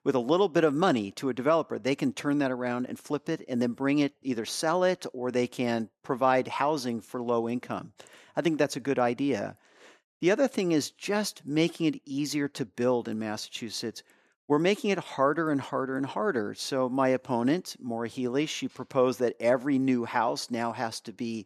with a little bit of money to a developer. They can turn that around and flip it and then bring it, either sell it or they can provide housing for low income. I think that's a good idea. The other thing is just making it easier to build in Massachusetts we're making it harder and harder and harder. so my opponent, Maura healy, she proposed that every new house now has to be